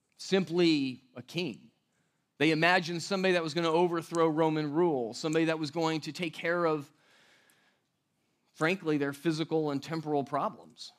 simply a king. They imagined somebody that was gonna overthrow Roman rule, somebody that was going to take care of, frankly, their physical and temporal problems.